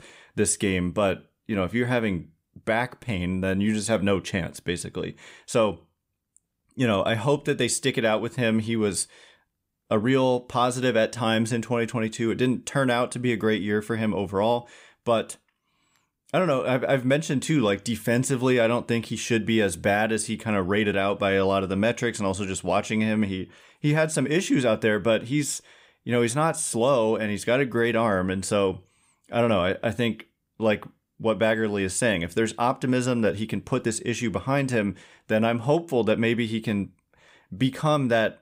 this game. But, you know, if you're having back pain, then you just have no chance, basically. So, you know, I hope that they stick it out with him. He was. A real positive at times in 2022. It didn't turn out to be a great year for him overall, but I don't know. I've, I've mentioned too, like defensively. I don't think he should be as bad as he kind of rated out by a lot of the metrics, and also just watching him, he he had some issues out there. But he's, you know, he's not slow, and he's got a great arm. And so I don't know. I, I think like what Baggerly is saying. If there's optimism that he can put this issue behind him, then I'm hopeful that maybe he can become that